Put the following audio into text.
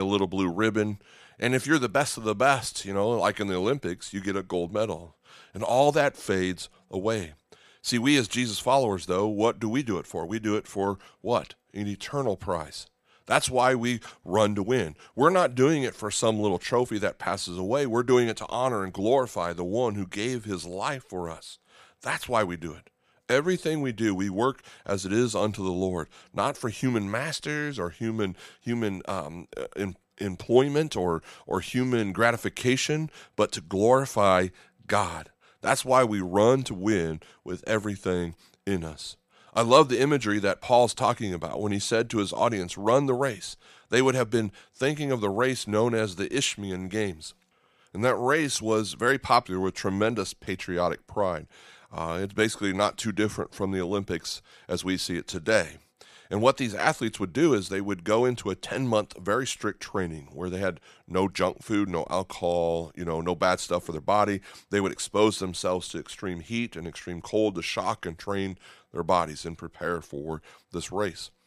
a little blue ribbon and if you're the best of the best you know like in the olympics you get a gold medal and all that fades away see we as jesus' followers though what do we do it for we do it for what an eternal prize that's why we run to win. We're not doing it for some little trophy that passes away. We're doing it to honor and glorify the one who gave his life for us. That's why we do it. Everything we do, we work as it is unto the Lord, not for human masters or human, human um, em, employment or, or human gratification, but to glorify God. That's why we run to win with everything in us i love the imagery that paul's talking about when he said to his audience run the race they would have been thinking of the race known as the isthmian games and that race was very popular with tremendous patriotic pride uh, it's basically not too different from the olympics as we see it today and what these athletes would do is they would go into a 10-month very strict training where they had no junk food no alcohol you know no bad stuff for their body they would expose themselves to extreme heat and extreme cold to shock and train their bodies and prepare for this race.